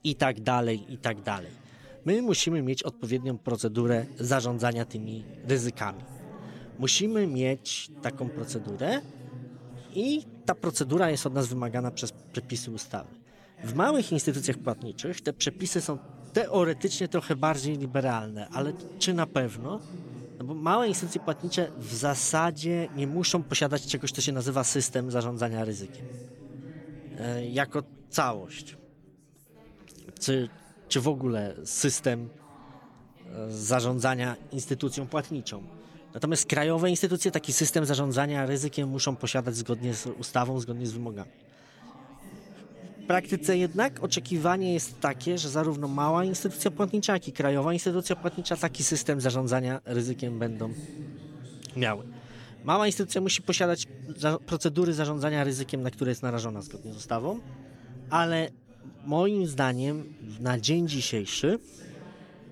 i tak dalej, i tak dalej. My musimy mieć odpowiednią procedurę zarządzania tymi ryzykami. Musimy mieć taką procedurę i ta procedura jest od nas wymagana przez przepisy ustawy. W małych instytucjach płatniczych te przepisy są teoretycznie trochę bardziej liberalne, ale czy na pewno, no bo małe instytucje płatnicze w zasadzie nie muszą posiadać czegoś, co się nazywa system zarządzania ryzykiem. Jako całość. Czy czy w ogóle system zarządzania instytucją płatniczą? Natomiast krajowe instytucje taki system zarządzania ryzykiem muszą posiadać zgodnie z ustawą, zgodnie z wymogami. W praktyce jednak oczekiwanie jest takie, że zarówno mała instytucja płatnicza, jak i krajowa instytucja płatnicza taki system zarządzania ryzykiem będą miały. Mała instytucja musi posiadać za- procedury zarządzania ryzykiem, na które jest narażona zgodnie z ustawą, ale Moim zdaniem, na dzień dzisiejszy,